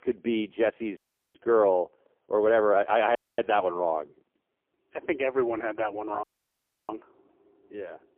could be Jesse's girl or whatever. I, I had that one wrong. I think everyone had that one wrong. Yeah,